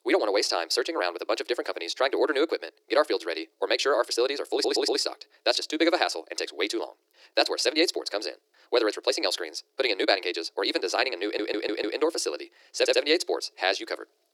We don't want to waste time searching around with a bunch of different companies trying to order new equipment, get our fields ready, or make sure our facilities are fully stocked. That's just too big of a hassle and takes way too long. That's where 78 Sports comes in. Whether it's replacing L screens, putting in new batting cages, or even designing a new indoor facility, 78 Sports has you covered.